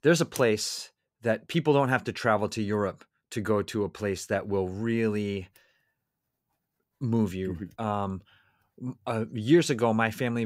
there's a place that people don't have to travel to Europe to go to a place that will really move you. um, uh, years ago, my family